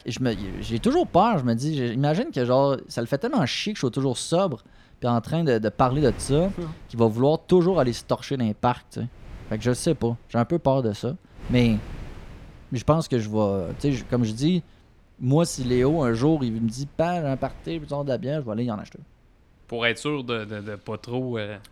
je me. j'ai toujours peur, je me dis, j'imagine que genre ça le fait tellement chier que je suis toujours sobre, puis en train de, de parler de ça, mmh. qu'il va vouloir toujours aller se torcher dans les parcs, tu sais. Fait que je sais pas. J'ai un peu peur de ça. Mais je pense que je vais. Comme je dis, moi si Léo un jour il me dit pas j'ai un parti, de la bière, je vais aller y en acheter. Pour être sûr de, de, de pas trop. Euh... Mais